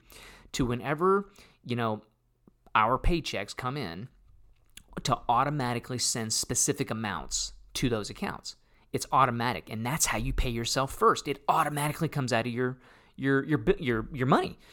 to whenever you know our paychecks come in to automatically send specific amounts to those accounts. It's automatic and that's how you pay yourself first. It automatically comes out of your your, your your your your money.